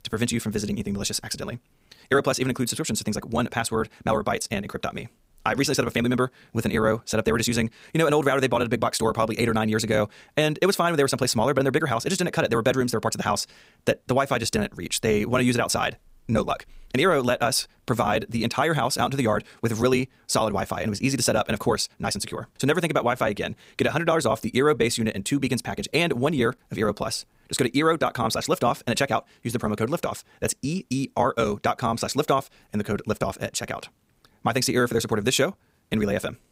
to prevent you from visiting anything malicious accidentally. Eero Plus even includes subscriptions to things like One Password, Malware Bytes, and Encrypt.me. I recently set up a family member with an Eero setup. They were just using you know, an old router they bought at a big box store probably eight or nine years ago. And it was fine when they were someplace smaller, but in their bigger house, it just didn't cut it. There were bedrooms, there were parts of the house. That the Wi Fi just didn't reach. They want to use it outside. No luck. And Eero let us provide the entire house out into the yard with really solid Wi Fi. And it was easy to set up and, of course, nice and secure. So never think about Wi Fi again. Get $100 off the Eero base unit and two beacons package and one year of Eero Plus. Just go to Eero.com slash liftoff and at checkout, use the promo code liftoff. That's E E R O dot com slash liftoff and the code liftoff at checkout. My thanks to ER for their support of this show and Relay FM.